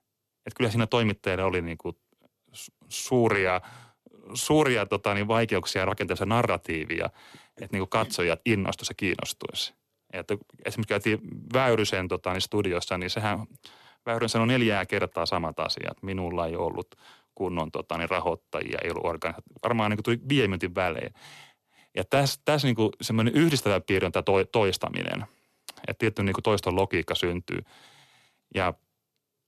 kyllä siinä toimittajalle oli niin kuin suuria, suuria tota, niin vaikeuksia rakentaa narratiivia, että niin kuin katsojat innostuisivat ja kiinnostuisivat. Ja että esimerkiksi käytiin Väyrysen tota niin studiossa, niin sehän Väyrysen on neljää kertaa samat asiat. Minulla ei ollut kunnon tota, niin rahoittajia, ei ollut organisaat. Varmaan niin kuin tuli välein. Ja tässä, tässä niin semmoinen yhdistävä piirre on tämä toistaminen. Että tietty niin toiston logiikka syntyy. Ja